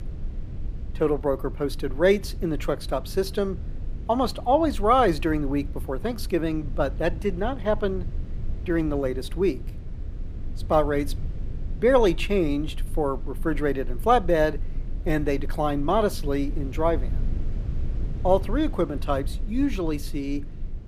Total broker posted rates in the truck stop system almost always rise during the week before Thanksgiving but that did not happen during the latest week spot rates barely changed for refrigerated and flatbed and they declined modestly in dry van all three equipment types usually see